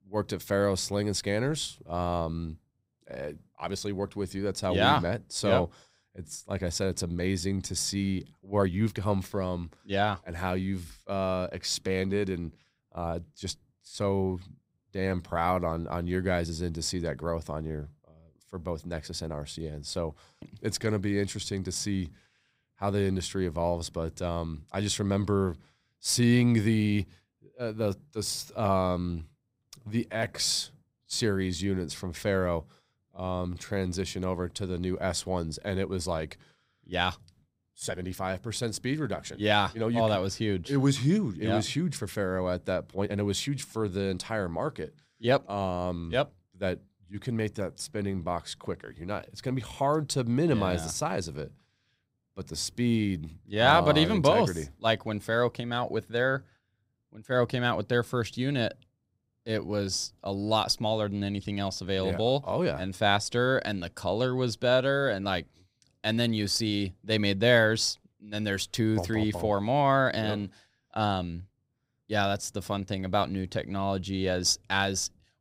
worked at Pharaoh Sling and Scanners. Um, and obviously worked with you. That's how yeah. we met. So, yeah. it's like I said, it's amazing to see where you've come from, yeah, and how you've uh, expanded and uh, just. So damn proud on on your guys' in to see that growth on your uh, for both Nexus and RCN. So it's gonna be interesting to see how the industry evolves. But um I just remember seeing the uh, the the, um, the X series units from Faro um, transition over to the new S ones, and it was like, yeah. 75% speed reduction yeah you know all you oh, that was huge it was huge it yeah. was huge for pharaoh at that point and it was huge for the entire market yep um yep that you can make that spinning box quicker you're not it's going to be hard to minimize yeah. the size of it but the speed yeah uh, but even both like when pharaoh came out with their when pharaoh came out with their first unit it was a lot smaller than anything else available yeah. oh yeah and faster and the color was better and like and then you see they made theirs, and then there's two, three, four more, and yep. um yeah, that's the fun thing about new technology as as